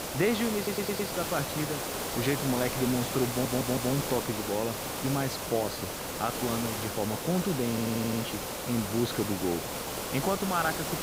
Desde o início da partida, o Jeito Moleque demonstrou bom toque de bola e mais posse, atuando de forma contundente em busca do gol. Enquanto o Maraca se